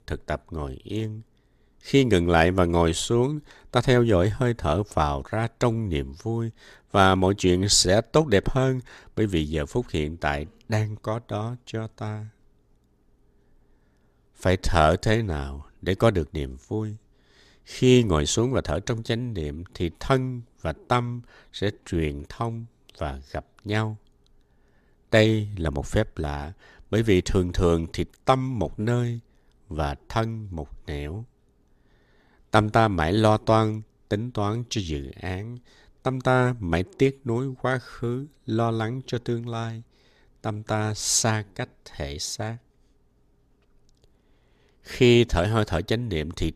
thực tập ngồi yên. Khi ngừng lại và ngồi xuống, ta theo dõi hơi thở vào ra trong niềm vui, và mọi chuyện sẽ tốt đẹp hơn bởi vì giờ phút hiện tại đang có đó cho ta. Phải thở thế nào để có được niềm vui? Khi ngồi xuống và thở trong chánh niệm thì thân và tâm sẽ truyền thông và gặp nhau. Đây là một phép lạ bởi vì thường thường thì tâm một nơi và thân một nẻo. Tâm ta mãi lo toan, tính toán cho dự án. Tâm ta mãi tiếc nuối quá khứ, lo lắng cho tương lai. Tâm ta xa cách thể xác khi thở hơi thở chánh niệm thì